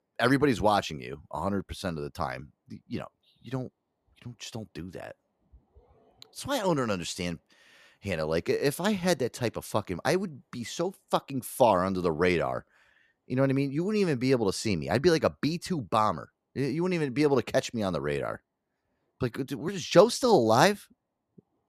everybody's watching you 100% of the time you know you don't, you don't just don't do that so i don't understand hannah like if i had that type of fucking i would be so fucking far under the radar you know what I mean? You wouldn't even be able to see me. I'd be like a B two bomber. You wouldn't even be able to catch me on the radar. Like, where's Joe still alive?